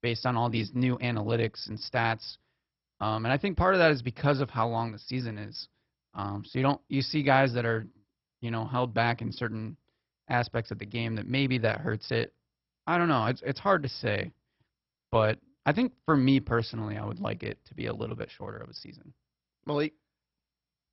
based on all these new analytics and stats. Um, and I think part of that is because of how long the season is. Um, so you don't you see guys that are you know held back in certain aspects of the game that maybe that hurts it. I don't know. It's it's hard to say, but I think for me personally, I would like it to be a little bit shorter of a season. Malik,